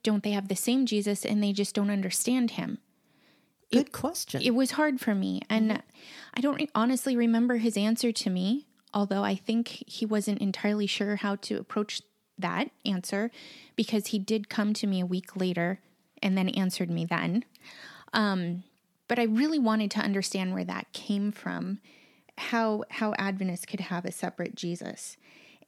don't they have the same jesus and they just don't understand him good it, question it was hard for me and yes. i don't re- honestly remember his answer to me although i think he wasn't entirely sure how to approach that answer because he did come to me a week later and then answered me then um, but i really wanted to understand where that came from how how adventists could have a separate jesus